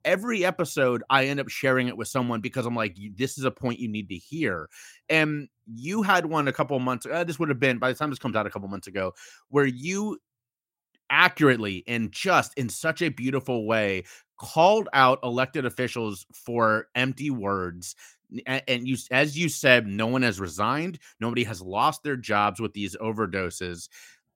every episode i end up sharing it with someone because i'm like this is a point you need to hear and you had one a couple of months uh, this would have been by the time this comes out a couple months ago where you accurately and just in such a beautiful way called out elected officials for empty words and you as you said no one has resigned nobody has lost their jobs with these overdoses